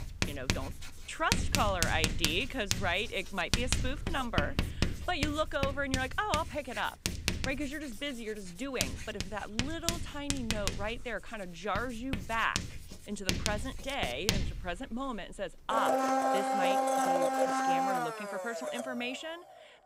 you know don't trust caller id because right it might be a spoofed number but you look over and you're like oh i'll pick it up right because you're just busy you're just doing but if that little tiny note right there kind of jars you back into the present day into the present moment and says ah this might be a scammer looking for personal information